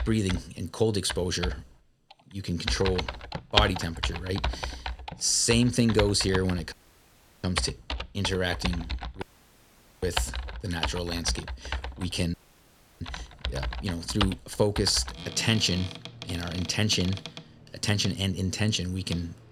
breathing and cold exposure you can control body temperature right same thing goes here when it comes to interacting with the natural landscape. We can, uh, you know, through focused attention and our intention, attention and intention, we can